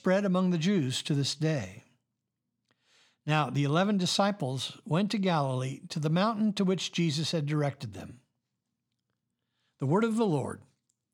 among the jews to this day now the eleven disciples went to galilee to the mountain to which jesus had directed them. the word of the lord